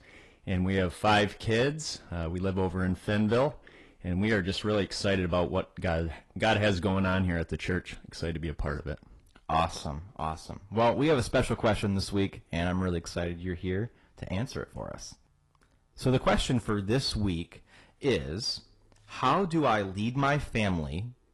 And we have five kids. Uh, we live over in Finville, and we are just really excited about what God God has going on here at the church. Excited to be a part of it. Awesome, awesome. Well, we have a special question this week, and I'm really excited you're here to answer it for us. So, the question for this week is: How do I lead my family